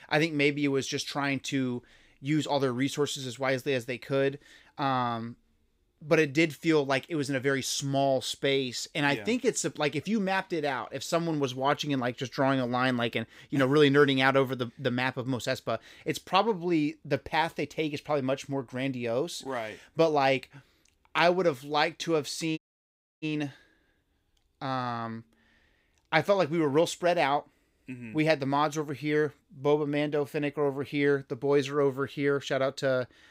I think maybe it was just trying to use all their resources as wisely as they could. Um but it did feel like it was in a very small space, and I yeah. think it's like if you mapped it out, if someone was watching and like just drawing a line, like and you know really nerding out over the, the map of Mosespa, it's probably the path they take is probably much more grandiose. Right. But like, I would have liked to have seen. Um, I felt like we were real spread out. Mm-hmm. We had the mods over here. Boba Mando, Finnick are over here. The boys are over here. Shout out to right.